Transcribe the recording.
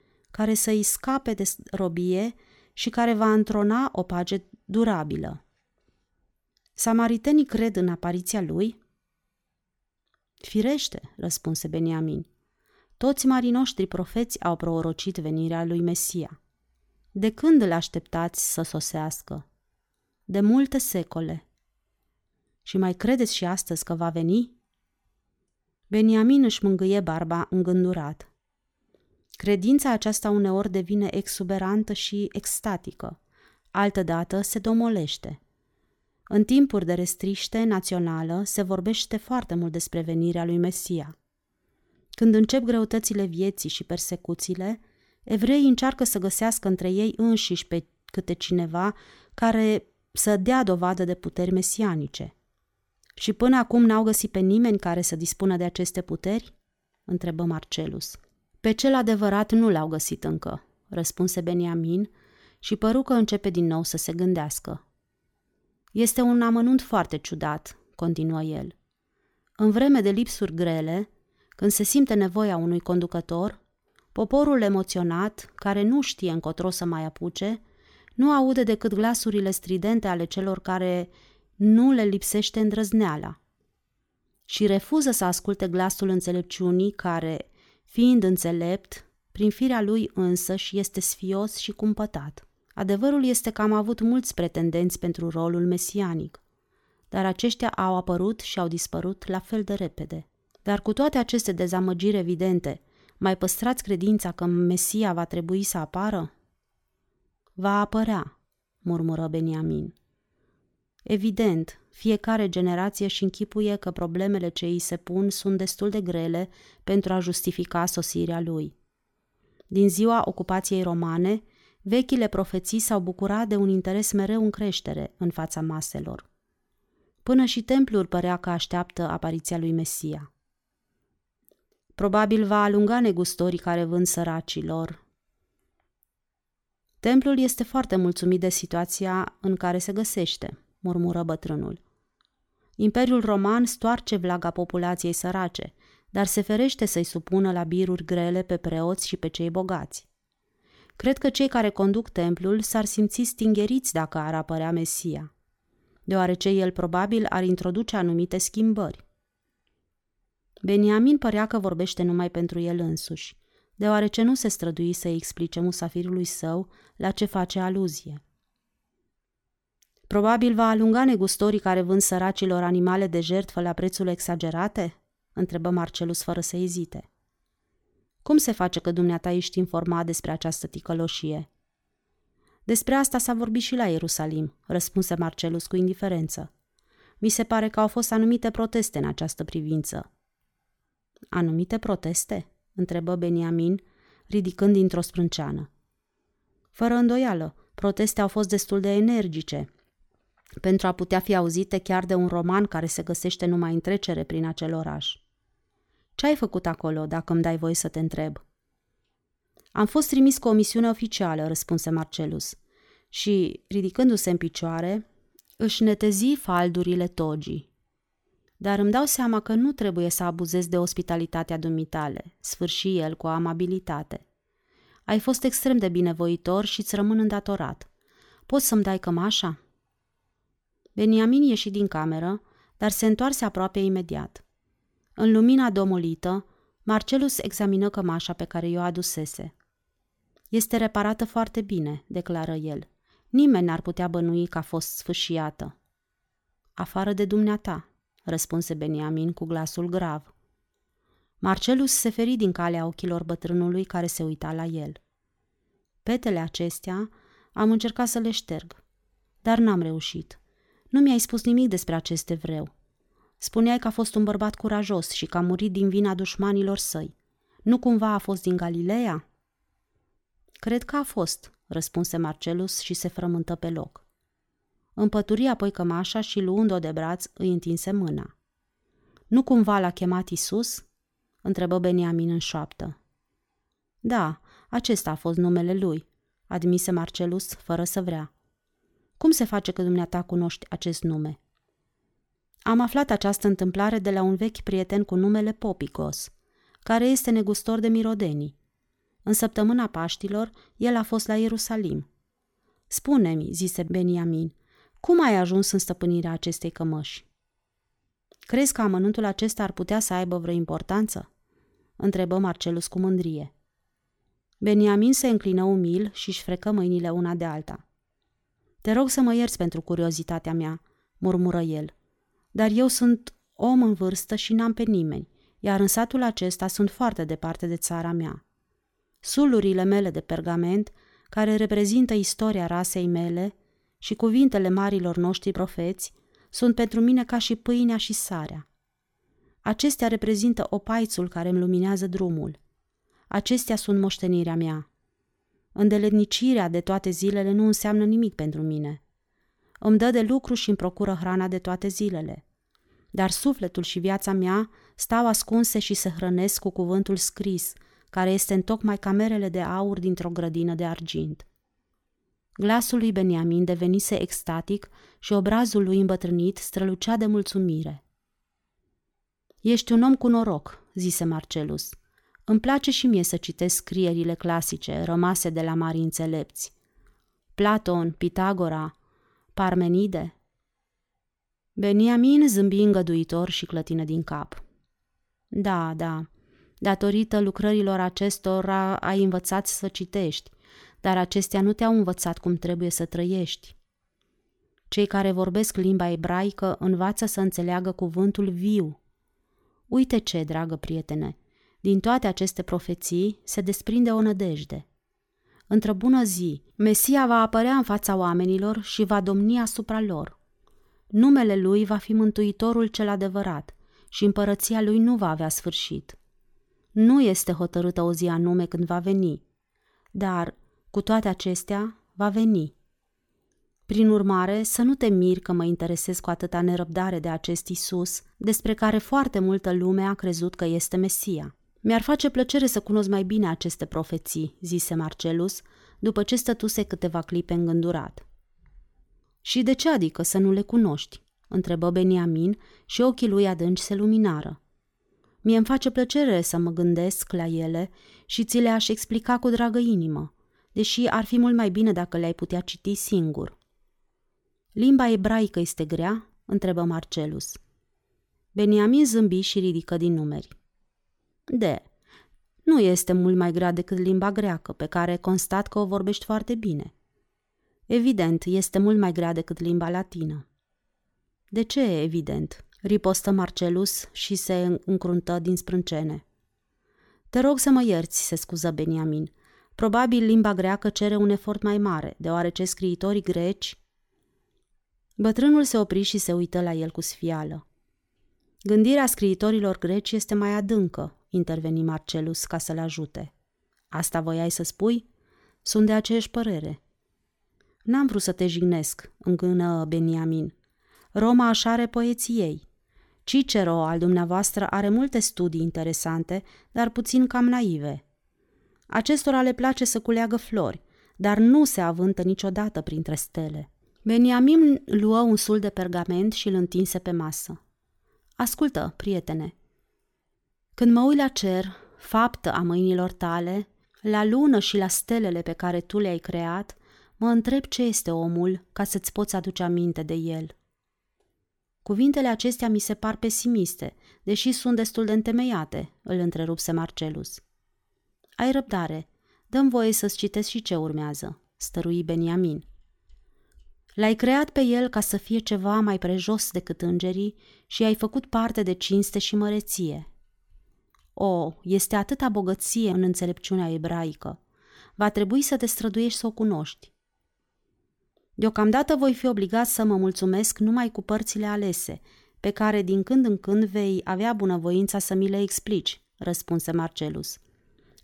care să-i scape de robie și care va întrona o pace durabilă. Samaritenii cred în apariția lui? Firește, răspunse Beniamin. Toți marii noștri profeți au prorocit venirea lui Mesia. De când îl așteptați să sosească? De multe secole. Și mai credeți și astăzi că va veni? Beniamin își mângâie barba îngândurat. Credința aceasta uneori devine exuberantă și extatică, altădată se domolește. În timpuri de restriște națională se vorbește foarte mult despre venirea lui Mesia. Când încep greutățile vieții și persecuțiile, evreii încearcă să găsească între ei înșiși pe câte cineva care să dea dovadă de puteri mesianice. Și până acum n-au găsit pe nimeni care să dispună de aceste puteri? Întrebă Marcelus. Pe cel adevărat nu l-au găsit încă, răspunse Beniamin și păru că începe din nou să se gândească. Este un amănunt foarte ciudat, continuă el. În vreme de lipsuri grele, când se simte nevoia unui conducător, poporul emoționat, care nu știe încotro să mai apuce, nu aude decât glasurile stridente ale celor care nu le lipsește îndrăzneala. Și refuză să asculte glasul înțelepciunii care, fiind înțelept, prin firea lui însă și este sfios și cumpătat. Adevărul este că am avut mulți pretendenți pentru rolul mesianic, dar aceștia au apărut și au dispărut la fel de repede. Dar cu toate aceste dezamăgiri evidente, mai păstrați credința că Mesia va trebui să apară? Va apărea, murmură Beniamin. Evident, fiecare generație și închipuie că problemele ce îi se pun sunt destul de grele pentru a justifica sosirea lui. Din ziua ocupației romane, vechile profeții s-au bucurat de un interes mereu în creștere în fața maselor. Până și templul părea că așteaptă apariția lui Mesia. Probabil va alunga negustorii care vând săracii lor. Templul este foarte mulțumit de situația în care se găsește, murmură bătrânul. Imperiul roman stoarce vlaga populației sărace, dar se ferește să-i supună la biruri grele pe preoți și pe cei bogați. Cred că cei care conduc templul s-ar simți stingeriți dacă ar apărea Mesia, deoarece el probabil ar introduce anumite schimbări. Beniamin părea că vorbește numai pentru el însuși, deoarece nu se strădui să-i explice musafirului său la ce face aluzie. Probabil va alunga negustorii care vând săracilor animale de jertfă la prețul exagerate? Întrebă Marcelus fără să ezite. Cum se face că dumneata ești informat despre această ticăloșie? Despre asta s-a vorbit și la Ierusalim, răspunse Marcelus cu indiferență. Mi se pare că au fost anumite proteste în această privință, Anumite proteste? întrebă Beniamin, ridicând dintr-o sprânceană. Fără îndoială, proteste au fost destul de energice pentru a putea fi auzite chiar de un roman care se găsește numai în trecere prin acel oraș. Ce ai făcut acolo, dacă îmi dai voie să te întreb? Am fost trimis cu o misiune oficială, răspunse Marcelus, și, ridicându-se în picioare, își netezi faldurile togii. Dar îmi dau seama că nu trebuie să abuzez de ospitalitatea dumitale, sfârși el cu amabilitate. Ai fost extrem de binevoitor și îți rămân îndatorat. Poți să-mi dai cămașa? Beniamin ieși din cameră, dar se întoarse aproape imediat. În lumina domolită, Marcelus examină cămașa pe care i-o adusese. Este reparată foarte bine, declară el. Nimeni n-ar putea bănui că a fost sfâșiată. Afară de dumneata, răspunse Beniamin cu glasul grav. Marcelus se feri din calea ochilor bătrânului care se uita la el. Petele acestea am încercat să le șterg, dar n-am reușit. Nu mi-ai spus nimic despre aceste vreu. Spuneai că a fost un bărbat curajos și că a murit din vina dușmanilor săi. Nu cumva a fost din Galileea? Cred că a fost, răspunse Marcelus și se frământă pe loc împături apoi cămașa și luând-o de braț, îi întinse mâna. Nu cumva l-a chemat Isus? întrebă Beniamin în șoaptă. Da, acesta a fost numele lui, admise Marcelus fără să vrea. Cum se face că dumneata cunoști acest nume? Am aflat această întâmplare de la un vechi prieten cu numele Popicos, care este negustor de mirodenii. În săptămâna Paștilor, el a fost la Ierusalim. Spune-mi, zise Beniamin, cum ai ajuns în stăpânirea acestei cămăși? Crezi că amănântul acesta ar putea să aibă vreo importanță? Întrebă Marcelus cu mândrie. Beniamin se înclină umil și își frecă mâinile una de alta. Te rog să mă ierți pentru curiozitatea mea, murmură el, dar eu sunt om în vârstă și n-am pe nimeni, iar în satul acesta sunt foarte departe de țara mea. Sulurile mele de pergament, care reprezintă istoria rasei mele, și cuvintele marilor noștri profeți sunt pentru mine ca și pâinea și sarea. Acestea reprezintă opaițul care îmi luminează drumul. Acestea sunt moștenirea mea. Îndelednicirea de toate zilele nu înseamnă nimic pentru mine. Îmi dă de lucru și îmi procură hrana de toate zilele. Dar sufletul și viața mea stau ascunse și se hrănesc cu cuvântul scris, care este în tocmai camerele de aur dintr-o grădină de argint. Glasul lui Beniamin devenise extatic și obrazul lui îmbătrânit strălucea de mulțumire. Ești un om cu noroc," zise Marcelus. Îmi place și mie să citesc scrierile clasice rămase de la mari înțelepți. Platon, Pitagora, Parmenide." Beniamin zâmbi îngăduitor și clătine din cap. Da, da, datorită lucrărilor acestora ai învățat să citești dar acestea nu te-au învățat cum trebuie să trăiești. Cei care vorbesc limba ebraică învață să înțeleagă cuvântul viu. Uite ce, dragă prietene, din toate aceste profeții se desprinde o nădejde. Într-o bună zi, Mesia va apărea în fața oamenilor și va domni asupra lor. Numele lui va fi mântuitorul cel adevărat și împărăția lui nu va avea sfârșit. Nu este hotărâtă o zi anume când va veni, dar cu toate acestea, va veni. Prin urmare, să nu te miri că mă interesez cu atâta nerăbdare de acest Isus, despre care foarte multă lume a crezut că este Mesia. Mi-ar face plăcere să cunosc mai bine aceste profeții, zise Marcelus, după ce stătuse câteva clipe în gândurat. Și de ce adică să nu le cunoști? întrebă Beniamin și ochii lui adânci se luminară. Mie îmi face plăcere să mă gândesc la ele și ți le-aș explica cu dragă inimă deși ar fi mult mai bine dacă le-ai putea citi singur. Limba ebraică este grea? întrebă Marcelus. Beniamin zâmbi și ridică din numeri. De, nu este mult mai grea decât limba greacă, pe care constat că o vorbești foarte bine. Evident, este mult mai grea decât limba latină. De ce e evident? ripostă Marcelus și se încruntă din sprâncene. Te rog să mă ierți, se scuză Beniamin. Probabil limba greacă cere un efort mai mare, deoarece scriitorii greci... Bătrânul se opri și se uită la el cu sfială. Gândirea scriitorilor greci este mai adâncă, interveni Marcelus ca să-l ajute. Asta voiai să spui? Sunt de aceeași părere. N-am vrut să te jignesc, îngână Beniamin. Roma așa are poeției. Cicero al dumneavoastră are multe studii interesante, dar puțin cam naive, Acestora le place să culeagă flori, dar nu se avântă niciodată printre stele. Beniamin luă un sul de pergament și îl întinse pe masă. Ascultă, prietene, când mă uit la cer, faptă a mâinilor tale, la lună și la stelele pe care tu le-ai creat, mă întreb ce este omul ca să-ți poți aduce aminte de el. Cuvintele acestea mi se par pesimiste, deși sunt destul de întemeiate, îl întrerupse Marcelus. Ai răbdare. Dăm voie să-ți citesc și ce urmează, stărui Beniamin. L-ai creat pe el ca să fie ceva mai prejos decât îngerii și ai făcut parte de cinste și măreție. O, este atâta bogăție în înțelepciunea ebraică. Va trebui să te străduiești să o cunoști. Deocamdată voi fi obligat să mă mulțumesc numai cu părțile alese, pe care din când în când vei avea bunăvoința să mi le explici, răspunse Marcelus.